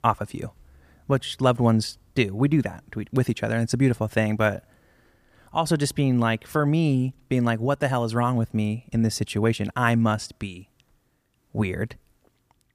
off of you, which loved ones do. We do that with each other, and it's a beautiful thing. But also, just being like, for me, being like, "What the hell is wrong with me in this situation? I must be weird."